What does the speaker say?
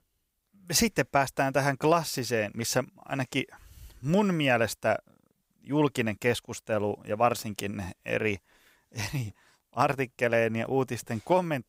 Sitten päästään tähän klassiseen, missä ainakin mun mielestä julkinen keskustelu ja varsinkin eri, eri artikkeleen ja uutisten